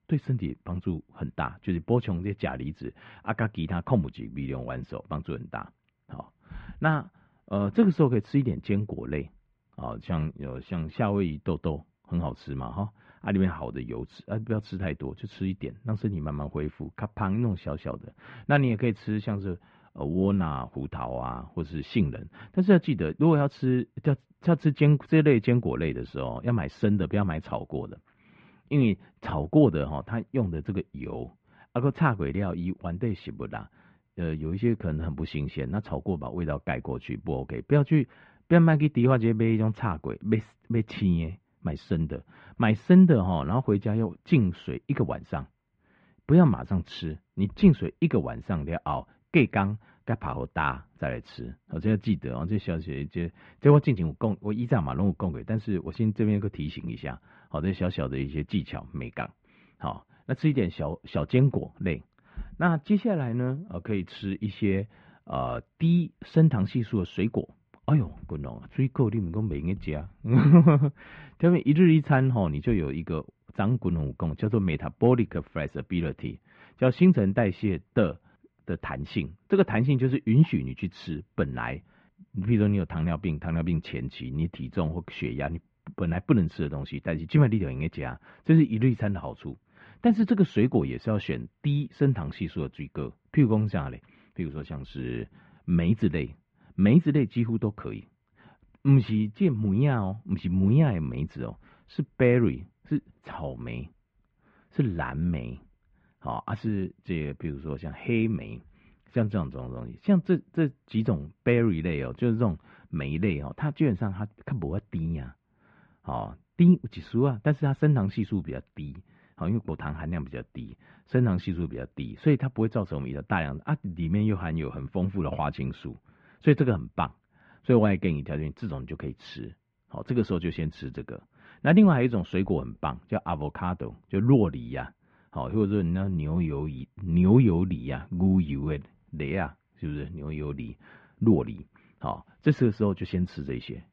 对身体帮助很大，就是波琼这些钾离子啊，加其他控不剂微量元素，帮助很大。好，那。呃，这个时候可以吃一点坚果类，啊、哦，像有、呃、像夏威夷豆豆很好吃嘛，哈，啊里面好的油脂，啊不要吃太多，就吃一点，让身体慢慢恢复。它胖那种小小的，那你也可以吃像是呃窝囊、胡桃,桃啊，或是杏仁。但是要记得，如果要吃要要吃坚这类坚果类的时候，要买生的，不要买炒过的，因为炒过的哈，它用的这个油，阿个差鬼料一完对食不啦。呃，有一些可能很不新鲜，那炒过把味道盖过去不 OK，不要去不要,不要去买给化直接买一种差鬼，买买青的买生的买生的哈，然后回家要浸水一个晚上，不要马上吃，你浸水一个晚上，你要熬盖缸盖泡好搭，再来吃，我、哦、这要记得哦，这小小一些，这我敬请我供我依照马龙我供给，但是我先这边一个提醒一下，好、哦、这小小的一些技巧美感，好、哦，那吃一点小小坚果类。那接下来呢？呃，可以吃一些呃低升糖系数的水果。哎呦，滚龙，追够你能够每一家，特 别一日一餐哈，你就有一个张滚龙武功叫做 metabolic flexibility，叫新陈代谢的的弹性。这个弹性就是允许你去吃本来，你譬如说你有糖尿病，糖尿病前期，你体重或血压你本来不能吃的东西，但是基本力量应该加，这是一日一餐的好处。但是这个水果也是要选低升糖系数的水果譬，譬如说像是梅子类，梅子类几乎都可以。唔是这梅啊、喔，哦，唔是梅啊，也梅子哦、喔，是 berry，是草莓，是蓝莓，好、啊，而是这比、個、如说像黑莓，像这样种东西，像这这几种 berry 类哦、喔，就是这种梅类哦、喔，它基本上它它不会低呀，好低几十啊，但是它升糖系数比较低。好，因为果糖含量比较低，升糖系数比较低，所以它不会造成我们比较大量的啊。里面又含有很丰富的花青素，所以这个很棒。所以我也给你条件，这种你就可以吃。好，这个时候就先吃这个。那另外还有一种水果很棒，叫 avocado，就洛梨呀、啊，好，或者说你要牛,牛,、啊啊、牛油梨、牛油梨呀、乌油诶、雷呀，是不是牛油梨、洛梨？好，这的时候就先吃这些